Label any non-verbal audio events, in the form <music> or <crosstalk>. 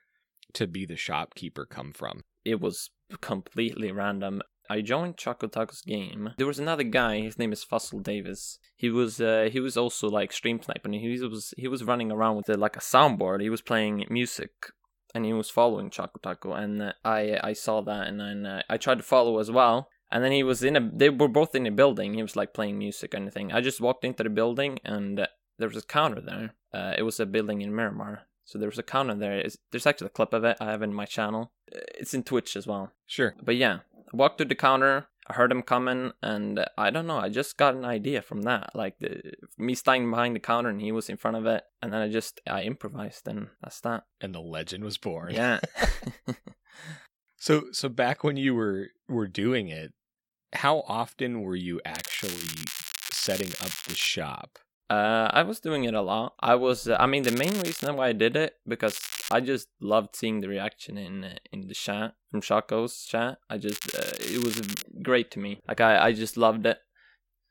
to be the shopkeeper come from? It was completely random. I joined Choco Taco's game. There was another guy. His name is Fossil Davis. He was uh, he was also like stream sniping. He was he was running around with uh, like a soundboard. He was playing music. And he was following chaco and i I saw that, and then I tried to follow as well, and then he was in a they were both in a building, he was like playing music or anything. I just walked into the building and there was a counter there uh, it was a building in Miramar, so there was a counter there it's, there's actually a clip of it I have in my channel it's in Twitch as well, sure, but yeah, I walked to the counter. I heard him coming, and I don't know. I just got an idea from that, like the me standing behind the counter and he was in front of it, and then I just I improvised, and that's that. And the legend was born. Yeah. <laughs> <laughs> so so back when you were were doing it, how often were you actually setting up the shop? Uh I was doing it a lot i was uh, i mean the main reason why I did it because I just loved seeing the reaction in in the chat from Shaco's chat i just uh, it was great to me like I, I just loved it